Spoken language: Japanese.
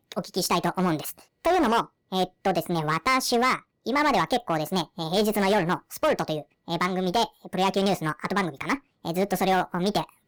、お聞きしたいと思うんです。というのも、えーとですね、私は今までは結構ですね、平日の夜のスポルトという番組でプロ野球ニュースの後番組かな。ずっとそれを見て